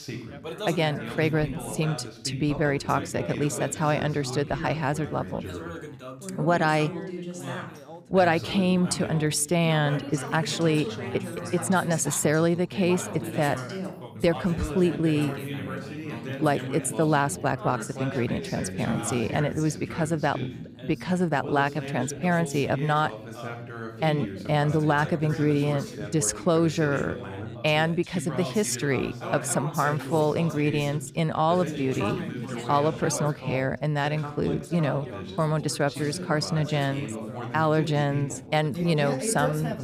again fragrance seemed to be very toxic at least that's how i understood the high hazard level what i what i came to understand is actually it, it's not necessarily the case it's that they're completely like it's the last black box of ingredient transparency and it was because of that because of that lack of transparency of not and and the lack of ingredient disclosure and because of the history of some harmful ingredients in all of beauty all of personal care and that includes you know hormone disruptors carcinogens Allergens and you know some